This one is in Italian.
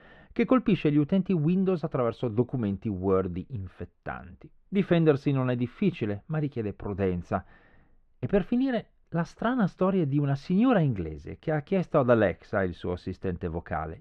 che colpisce gli utenti Windows attraverso documenti Word infettanti. Difendersi non è difficile, ma richiede prudenza. E per finire... La strana storia di una signora inglese che ha chiesto ad Alexa, il suo assistente vocale,